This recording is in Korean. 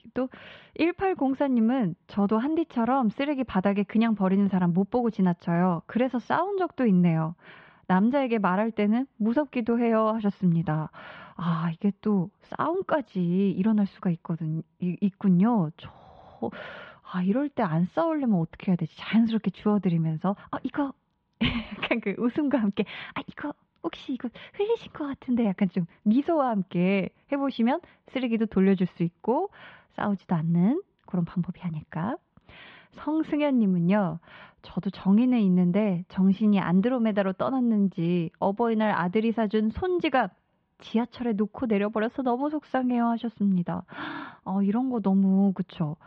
그렇죠. 또, 180사님은 저도 한디처럼 쓰레기 바닥에 그냥 버리는 사람 못 보고 지나쳐요. 그래서 싸운 적도 있네요. 남자에게 말할 때는 무섭기도 해요. 하셨습니다. 아, 이게 또 싸움까지 일어날 수가 있거든요. 이군요. 아, 이럴 때안 싸우려면 어떻게 해야 되지? 자연스럽게 주워드리면서, 아, 이거. 약간 그 웃음과 함께, 아, 이거. 혹시 이거 흘리신 것 같은데 약간 좀 미소와 함께 해보시면 쓰레기도 돌려줄 수 있고 싸우지도 않는 그런 방법이 아닐까. 성승현님은요, 저도 정인에 있는데 정신이 안드로메다로 떠났는지 어버이날 아들이 사준 손지갑 지하철에 놓고 내려버려서 너무 속상해요 하셨습니다. 아, 이런 거 너무 그쵸.